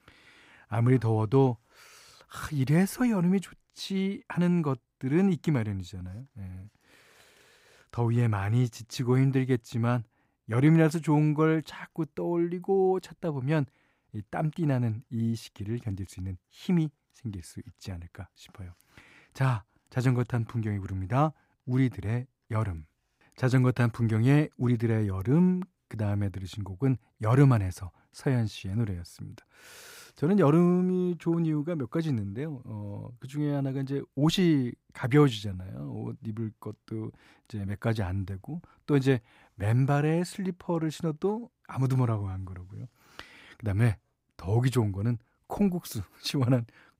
아무리 더워도 아, 이래서 여름이 좋지 하는 것들은 있기 마련이잖아요. 네. 더위에 많이 지치고 힘들겠지만 여름이라서 좋은 걸 자꾸 떠올리고 찾다 보면 이 땀띠 나는 이 시기를 견딜 수 있는 힘이 생길 수 있지 않을까 싶어요. 자 자전거 탄 풍경이 부릅니다. 우리들의 여름 자전거 탄 풍경에 우리들의 여름 그 다음에 들으신 곡은 여름 안에서 서현씨의 노래였습니다. 저는 여름이 좋은 이유가 몇 가지 있는데요. 어, 그중에 하나가 이제 옷이 가벼워지잖아요. 옷 입을 것도 이제 몇 가지 안되고 또 이제 맨발에 슬리퍼를 신어도 아무도 뭐라고 한거러고요그 다음에 더욱이 좋은 거는 콩국수 시원한